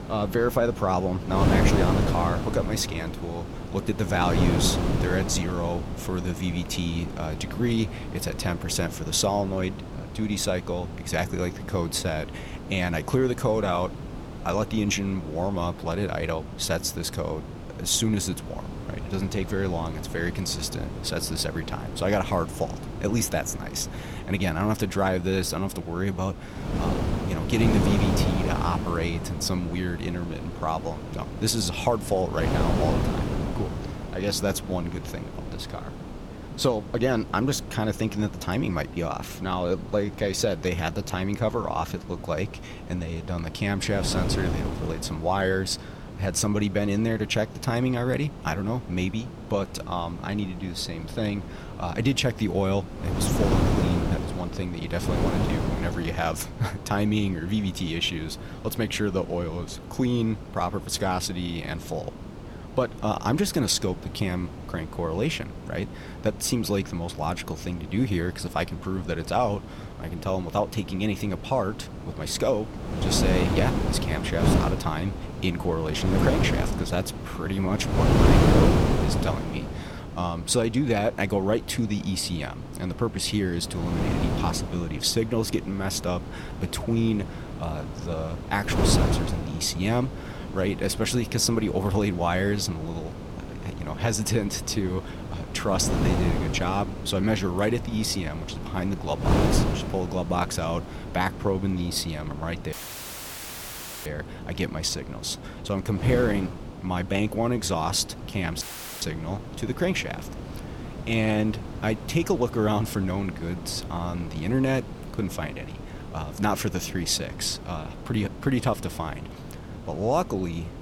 uh, verify the problem. Now I'm actually on the car, hook up my scan tool, looked at the values. They're at zero for the VVT uh, degree, it's at 10% for the solenoid uh, duty cycle, exactly like the code said. And I clear the code out i let the engine warm up let it idle sets this code as soon as it's warm right it doesn't take very long it's very consistent sets this every time so i got a hard fault at least that's nice and again i don't have to drive this i don't have to worry about um, you know getting the vvt to operate and some weird intermittent problem no this is a hard fault right now all the time cool i guess that's one good thing about this car so again, I'm just kind of thinking that the timing might be off. Now, like I said, they had the timing cover off, it looked like, and they had done the camshaft sensor. They'd overlaid some wires. Had somebody been in there to check the timing already? I don't know, maybe, but um, I need to do the same thing. Uh, I did check the oil. It was full and clean. That is one thing that you definitely want to do whenever you have timing or VVT issues. Let's make sure the oil is clean, proper viscosity, and full. But uh, I'm just going to scope the cam. Crank correlation, right? That seems like the most logical thing to do here because if I can prove that it's out, I can tell them without taking anything apart with my scope and just say, yeah, this camshaft's out of time in correlation to the crankshaft because that's pretty much what my code is telling me. Um, so I do that. I go right to the ECM. And the purpose here is to eliminate any possibility of signals getting messed up between uh, the actual sensors in the ECM, right? Especially because somebody overlaid wires and a little. You know, hesitant to uh, trust that they did a good job. So I measure right at the ECM, which is behind the glove box. Just pull the glove box out, back probe in the ECM. I'm right there. I get my signals. So I'm comparing my bank one exhaust cam signal to the crankshaft, and I take a look around for known goods on the internet. Couldn't find any. Uh, not for the three six. Uh, pretty pretty tough to find. But luckily,